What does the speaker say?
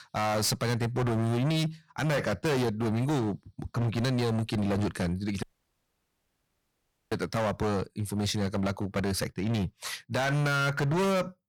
sepanjang tempoh dua minggu ini? Anda kata ya dua minggu kemungkinan dia mungkin dilanjutkan. Jadi kita tak tahu apa information yang akan berlaku pada sektor ini. Dan uh, kedua